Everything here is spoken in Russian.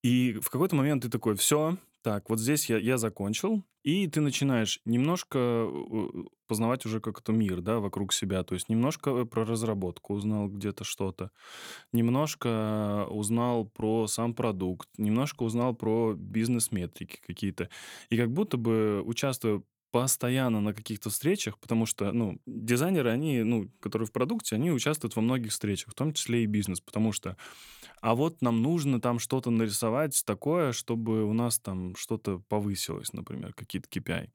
и в какой-то момент ты такой, все, так, вот здесь я, я закончил, и ты начинаешь немножко познавать уже как-то мир, да, вокруг себя, то есть немножко про разработку узнал где-то что-то, немножко узнал про сам продукт, немножко узнал про бизнес-метрики какие-то. И как будто бы, участвуя постоянно на каких-то встречах, потому что, ну, дизайнеры, они, ну, которые в продукте, они участвуют во многих встречах, в том числе и бизнес, потому что, а вот нам нужно там что-то нарисовать такое, чтобы у нас там что-то повысилось, например, какие-то KPI.